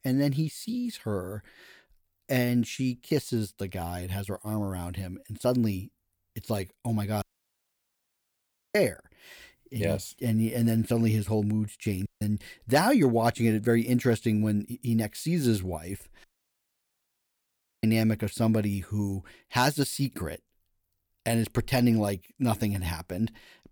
and then he sees her, and she kisses the guy and has her arm around him, and suddenly it's like, oh my god, affair. It, yes. And, and then suddenly his whole mood's changed. And now you're watching it it's very interesting when he next sees his wife dynamic of somebody who has a secret and is pretending like nothing had happened,